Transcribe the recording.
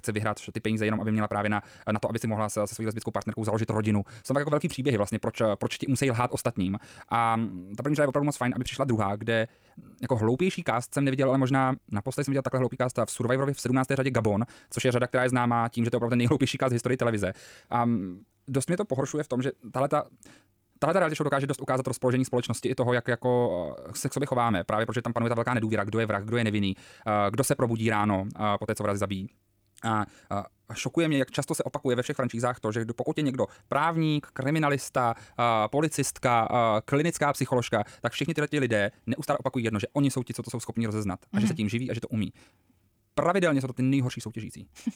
vyhrát ty peníze jenom, aby měla právě na, na to, aby si mohla se, se svojí lesbickou partnerkou založit rodinu. Jsou tam tak jako velký příběhy vlastně, proč, proč ti musí lhát ostatním a ta první řada je opravdu moc fajn, aby přišla druhá, kde jako hloupější kast jsem neviděl, ale možná na jsem viděl takhle hloupý cast v Survivorovi v 17. řadě Gabon, což je řada, která je známá tím, že to je opravdu ten nejhloupější cast v historii televize. A dost mě to pohoršuje v tom, že tahle ta Tahle ta reality show dokáže dost ukázat to rozpoložení společnosti i toho, jak jako se k sobě chováme, právě protože tam panuje ta velká nedůvěra, kdo je vrah, kdo je nevinný, kdo se probudí ráno po té, co vrazi zabijí. a, a Šokuje mě, jak často se opakuje ve všech frančízách to, že pokud je někdo právník, kriminalista, uh, policistka, uh, klinická psycholožka, tak všichni ti lidé neustále opakují jedno, že oni jsou ti, co to jsou schopní rozeznat, a mm. že se tím živí a že to umí. Pravidelně jsou to ty nejhorší soutěžící,